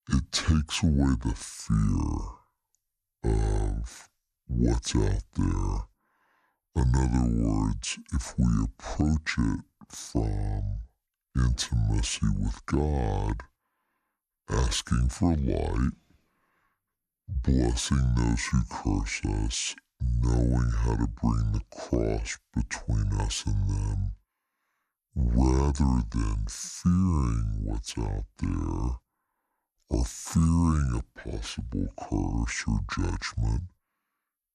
it takes away the fear of what's out there. In other words, if we approach it from intimacy with God, asking for light, blessing those who curse us, knowing how to bring the cross between us and them, rather than fearing what's out there. Or fearing a possible curse or judgment,